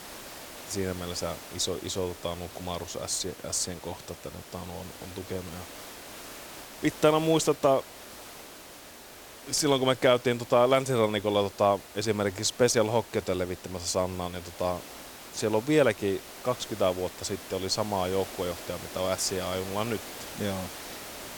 Mm. Siinä mielessä iso, iso tota, kumarus äsien, äsien kohta, että ne, on, on, on tukenut. Ja... pitää muistaa, että silloin kun me käytiin tota, Länsirannikolla tota, esimerkiksi Special Hockeyta levittämässä Sannaa, niin tota, siellä on vieläkin, 20 vuotta sitten oli samaa joukkuejohtajaa, mitä on SCA-ajunnala nyt. Joo.